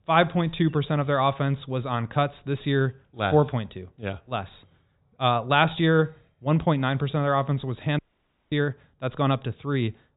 Five point two percent of their offense was on cuts. This year. Less. Four point two, yeah, less. Uh, last year, one point nine percent of their offense was handoffs. year, that's gone up to three.